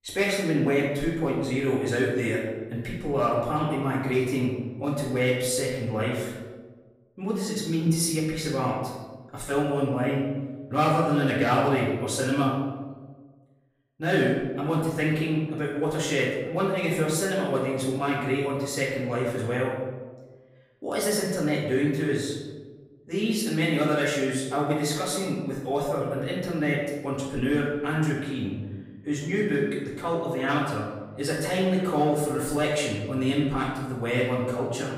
especially when Web 2.0 is out there and people are apparently migrating onto Web's second Life? And what does it mean to see a piece of art, a film online, rather than in a gallery or cinema? Now I'm onto thinking about watershed and wondering if our cinema audience will migrate onto Second Life as well. What is this internet doing to us? These and many other issues I'll be discussing with author and internet entrepreneur Andrew Keane whose new book The Cult of the Amateur is a timely call for reflection on the impact of the web on culture.